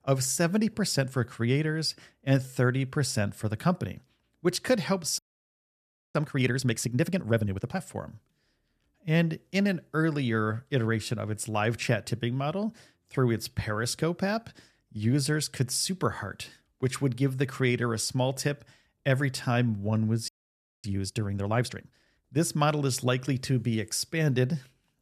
of 70% for creators and 30% for the company, which could help some creators make significant revenue with the platform. And in an earlier iteration of its live chat tipping model through its Periscope app, users could superheart which would give the creator a small tip every time one was used during their live stream this model is likely to be expanded